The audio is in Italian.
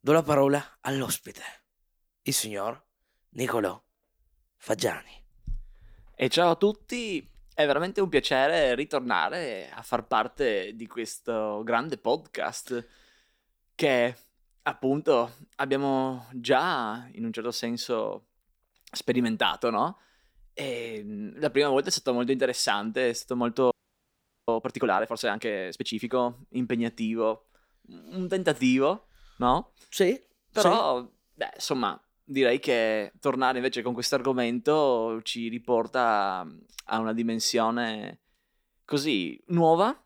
do la parola all'ospite. Il signor Nicolò Faggiani, e ciao a tutti, è veramente un piacere ritornare a far parte di questo grande podcast. Che appunto abbiamo già in un certo senso sperimentato, no? E la prima volta è stato molto interessante, è stato molto particolare, forse anche specifico, impegnativo. Un tentativo, no? Sì, però sì. Beh, insomma. Direi che tornare invece con questo argomento ci riporta a una dimensione così nuova.